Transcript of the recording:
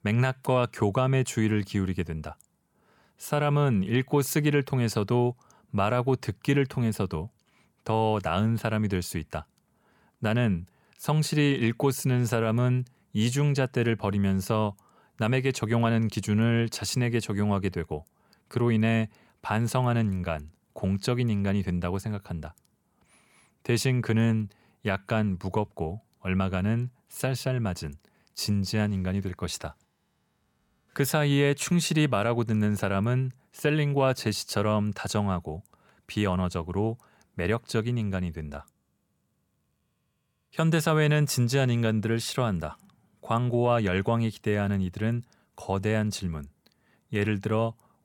맥락과 교감에 주의를 기울이게 된다. 사람은 읽고 쓰기를 통해서도 말하고 듣기를 통해서도 더 나은 사람이 될수 있다. 나는 성실히 읽고 쓰는 사람은 이중잣대를 벌이면서 남에게 적용하는 기준을 자신에게 적용하게 되고 그로 인해 반성하는 인간. 공적인 인간이 된다고 생각한다. 대신 그는 약간 무겁고 얼마가는 쌀쌀맞은 진지한 인간이 될 것이다. 그 사이에 충실히 말하고 듣는 사람은 셀링과 제시처럼 다정하고 비언어적으로 매력적인 인간이 된다. 현대사회는 진지한 인간들을 싫어한다. 광고와 열광에 기대하는 이들은 거대한 질문. 예를 들어